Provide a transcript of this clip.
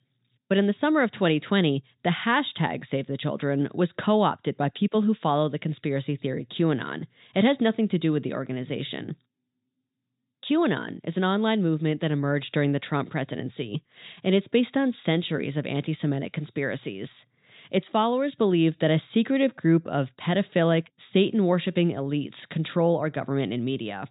But in the summer of 2020, the hashtag Save the Children was co opted by people who follow the conspiracy theory QAnon. It has nothing to do with the organization qanon is an online movement that emerged during the trump presidency and it's based on centuries of anti-semitic conspiracies its followers believe that a secretive group of pedophilic satan-worshipping elites control our government and media